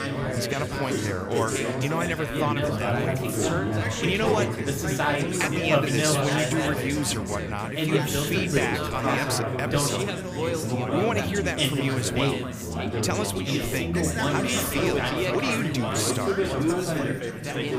he's got a point there. or, you know, i never thought of it that way before. and you know what? at the end of this, when you do reviews or whatnot, if you have feedback on the episode, we want to hear that from you as well. tell us what you think. how do you feel? what do you do to start?